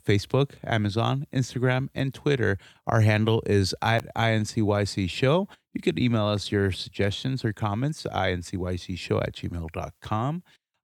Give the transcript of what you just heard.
Facebook, Amazon, Instagram, and Twitter. Our handle is at I- incycshow. You could email us your suggestions or comments, INCYCShow at gmail.com.